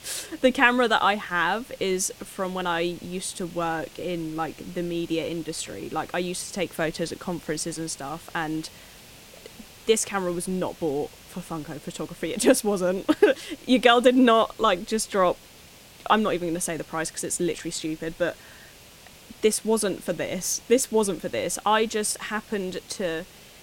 the camera that I have is from when I used to work in like the media industry. Like I used to take photos at conferences and stuff and this camera was not bought for Funko photography. It just wasn't. Your girl did not like just drop I'm not even gonna say the price because it's literally stupid, but this wasn't for this. This wasn't for this. I just happened to